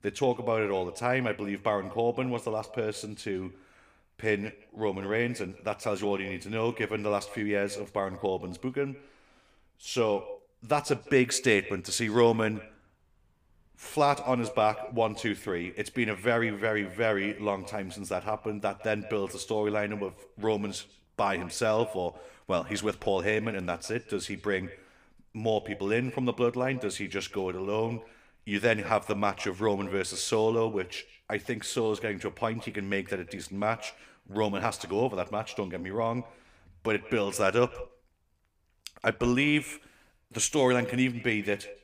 They talk about it all the time. I believe Baron Corbin was the last person to pin Roman Reigns, and that tells you all you need to know given the last few years of Baron Corbin's booking. So that's a big statement to see Roman. Flat on his back, one, two, three. It's been a very, very, very long time since that happened. That then builds a storyline of Romans by himself, or well, he's with Paul Heyman, and that's it. Does he bring more people in from the bloodline? Does he just go it alone? You then have the match of Roman versus Solo, which I think Solo's getting to a point he can make that a decent match. Roman has to go over that match. Don't get me wrong, but it builds that up. I believe the storyline can even be that.